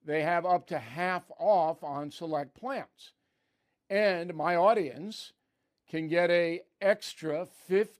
they have up to half off on select plants. And my audience can get an extra